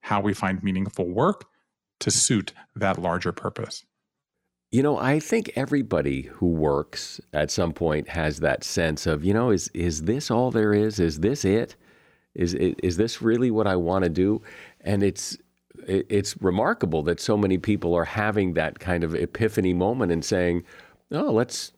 how we find meaningful work to suit that larger purpose. You know, I think everybody who works at some point has that sense of, you know, is is this all there is? Is this it? Is, is this really what i want to do? and it's, it's remarkable that so many people are having that kind of epiphany moment and saying, oh, let's